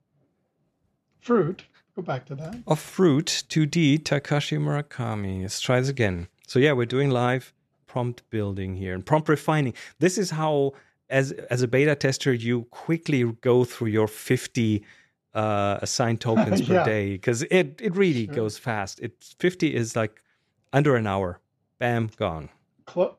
Go back to that. Of fruit 2D. Takashi Murakami. Let's try this again. So, yeah, we're doing live prompt building here and prompt refining. This is how, as, as a beta tester, you quickly go through your 50 uh, assigned tokens yeah. per day because it, it really sure. goes fast. It's 50 is like under an hour. Bam, gone.